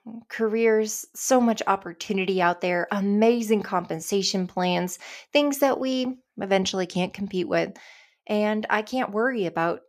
Careers, so much opportunity out there, amazing compensation plans, things that we eventually can't compete with. And I can't worry about